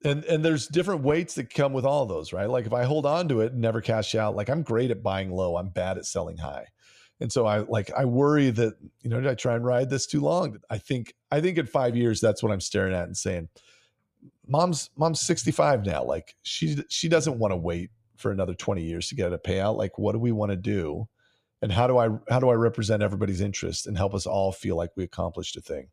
and, and there's different weights that come with all those, right? Like if I hold on to it and never cash out, like I'm great at buying low, I'm bad at selling high, and so I like I worry that you know did I try and ride this too long? I think I think in five years that's what I'm staring at and saying, mom's mom's sixty five now, like she she doesn't want to wait for another twenty years to get a payout. Like what do we want to do? And how do I how do I represent everybody's interest and help us all feel like we accomplished a thing?